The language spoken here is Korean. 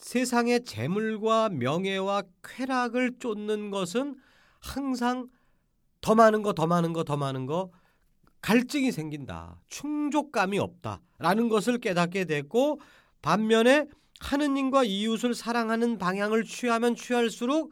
세상의 재물과 명예와 쾌락을 쫓는 것은 항상 더 많은 거더 많은 거더 많은 거 갈증이 생긴다. 충족감이 없다라는 것을 깨닫게 되고 반면에 하느님과 이웃을 사랑하는 방향을 취하면 취할수록